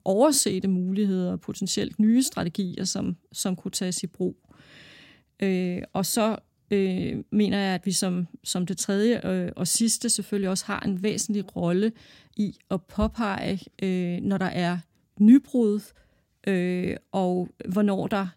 oversete muligheder og potentielt nye strategier, som, som kunne tages i brug. Øh, og så øh, mener jeg, at vi som, som det tredje og, og sidste selvfølgelig også har en væsentlig rolle i at påpege, øh, når der er nybrud øh, og hvornår der